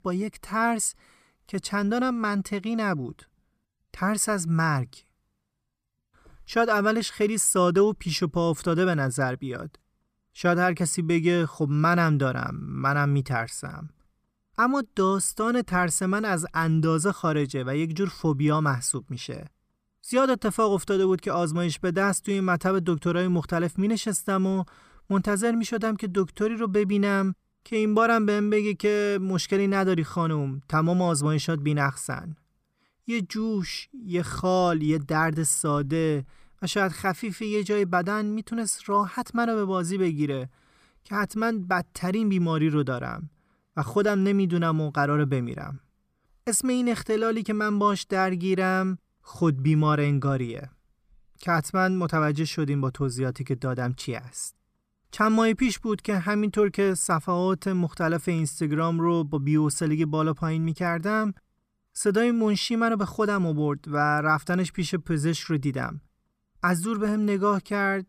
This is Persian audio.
با یک ترس که چندانم منطقی نبود ترس از مرگ شاید اولش خیلی ساده و پیش و پا افتاده به نظر بیاد شاید هر کسی بگه خب منم دارم منم میترسم اما داستان ترس من از اندازه خارجه و یک جور فوبیا محسوب میشه. زیاد اتفاق افتاده بود که آزمایش به دست این مطب دکترهای مختلف می نشستم و منتظر می شدم که دکتری رو ببینم که این بارم به بگه که مشکلی نداری خانم تمام آزمایشات بی نخسن. یه جوش، یه خال، یه درد ساده و شاید خفیف یه جای بدن میتونست راحت منو را به بازی بگیره که حتما بدترین بیماری رو دارم و خودم نمیدونم و قرار بمیرم اسم این اختلالی که من باش درگیرم خود بیمار انگاریه که حتما متوجه شدیم با توضیحاتی که دادم چی است چند ماه پیش بود که همینطور که صفحات مختلف اینستاگرام رو با بیوسلگی بالا پایین می کردم صدای منشی من رو به خودم آورد و رفتنش پیش پزشک رو دیدم از دور به هم نگاه کرد،